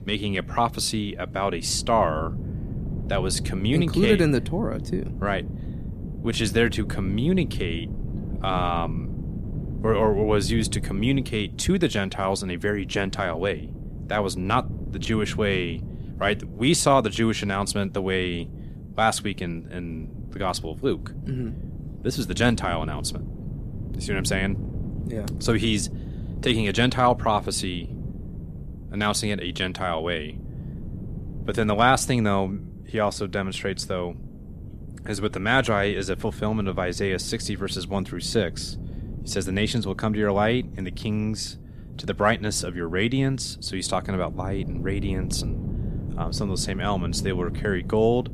making a prophecy about a star that was communicated. Included in the Torah, too. Right. Which is there to communicate um, or, or was used to communicate to the Gentiles in a very Gentile way. That was not the Jewish way, right? We saw the Jewish announcement the way last week in, in the Gospel of Luke. Mm-hmm. This is the Gentile announcement. You see what I'm saying? Yeah. So he's taking a Gentile prophecy, announcing it a Gentile way. But then the last thing, though, he also demonstrates, though, is with the Magi is a fulfillment of Isaiah sixty verses one through six. He says the nations will come to your light, and the kings to the brightness of your radiance. So he's talking about light and radiance, and um, some of those same elements. They will carry gold